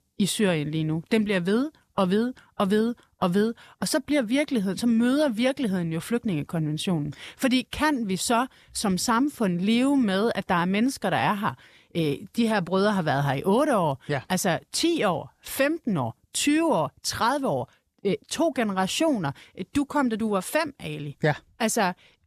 i Syrien lige nu. Den bliver ved og ved og ved og ved, og så bliver virkeligheden, så møder virkeligheden jo flygtningekonventionen. Fordi kan vi så som samfund leve med, at der er mennesker, der er her? Øh, de her brødre har været her i 8 år, ja. altså 10 år, 15 år, 20 år, 30 år, øh, to generationer. Du kom, da du var fem, Ali. Ja. Altså,